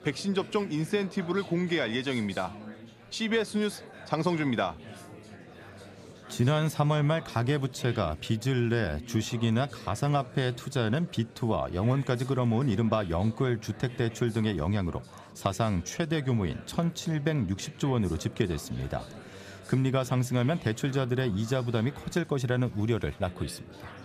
백신 접종 인센티브를 공개할 예정입니다. CBS 뉴스 장성준입니다 지난 3월 말 가계부채가 빚을 내 주식이나 가상화폐에 투자하는 비트와 영원까지 그어모은 이른바 영끌 주택대출 등의 영향으로 사상 최대 규모인 1760조 원으로 집계됐습니다. 금리가 상승하면 대출자들의 이자 부담이 커질 것이라는 우려를 낳고 있습니다.